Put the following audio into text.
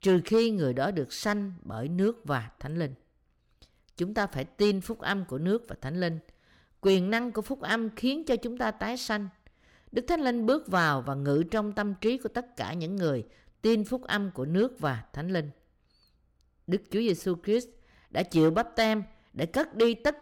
trừ khi người đó được sanh bởi nước và thánh linh. Chúng ta phải tin phúc âm của nước và thánh linh. Quyền năng của phúc âm khiến cho chúng ta tái sanh. Đức Thánh Linh bước vào và ngự trong tâm trí của tất cả những người tin phúc âm của nước và thánh linh. Đức Chúa Giêsu Christ đã chịu bắp tem để cất đi tất